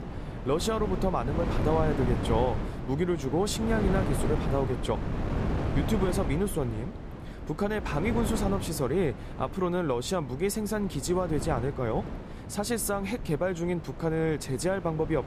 러시아로부터 많은 걸 받아와야 되겠죠. 무기를 주고 식량이나 기술을 받아오겠죠. 유튜브에서 민우수원님 북한의 방위군수 산업시설이 앞으로는 러시아 무기 생산 기지화되지 않을까요? 사실상 핵 개발 중인 북한을 제재할 방법이